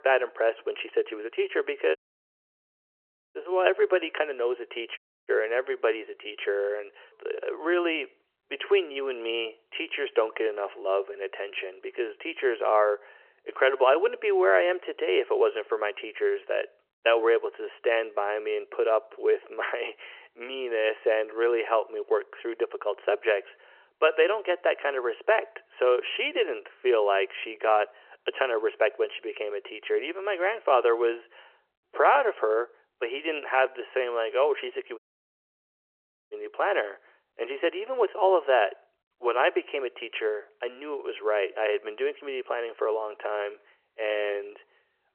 that impressed when she said she was a teacher because well everybody kind of knows a teacher and everybody's a teacher and th- really between you and me teachers don't get enough love and attention because teachers are incredible i wouldn't be where i am today if it wasn't for my teachers that that were able to stand by me and put up with my meanness and really help me work through difficult subjects but they don't get that kind of respect. So she didn't feel like she got a ton of respect when she became a teacher. And even my grandfather was proud of her, but he didn't have the same, like, oh, she's a community planner. And she said, even with all of that, when I became a teacher, I knew it was right. I had been doing community planning for a long time and